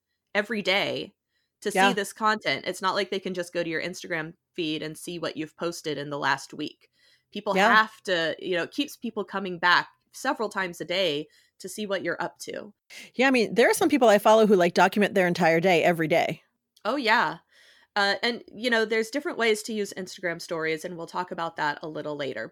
every day to yeah. see this content, it's not like they can just go to your Instagram feed and see what you've posted in the last week. People yeah. have to, you know, it keeps people coming back several times a day to see what you're up to. Yeah, I mean, there are some people I follow who like document their entire day every day. Oh yeah, uh, and you know, there's different ways to use Instagram stories, and we'll talk about that a little later.